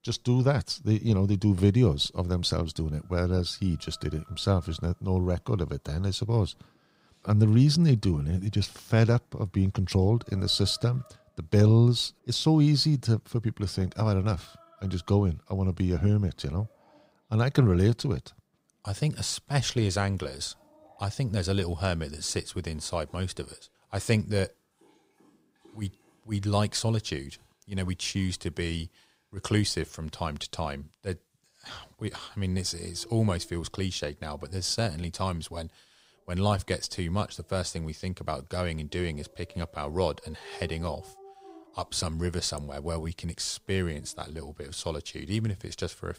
just do that They, you know they do videos of themselves doing it whereas he just did it himself There's no record of it then i suppose and the reason they're doing it they are just fed up of being controlled in the system the bills it's so easy to, for people to think oh, i've had enough i'm just going i want to be a hermit you know and i can relate to it i think especially as anglers i think there's a little hermit that sits within inside most of us i think that we we like solitude you know we choose to be reclusive from time to time that we i mean this is almost feels cliched now but there's certainly times when when life gets too much the first thing we think about going and doing is picking up our rod and heading off up some river somewhere where we can experience that little bit of solitude even if it's just for a